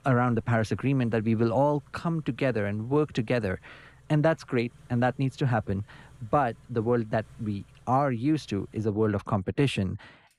around the Paris Agreement that we will all come together and work together. And that's great and that needs to happen. But the world that we are used to is a world of competition.